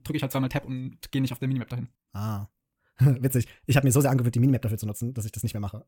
drücke ich halt zweimal Tab und gehe nicht auf der Minimap dahin. Ah, witzig. Ich habe mir so sehr angewöhnt die Minimap dafür zu nutzen, dass ich das nicht mehr mache.